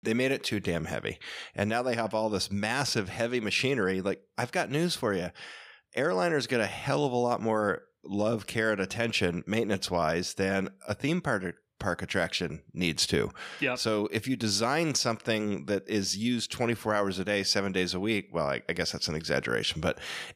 They made it too damn heavy. And now they have all this massive, heavy machinery. Like, I've got news for you airliners get a hell of a lot more love, care, and attention, maintenance wise, than a theme park park attraction needs to. Yep. So if you design something that is used 24 hours a day 7 days a week, well I, I guess that's an exaggeration, but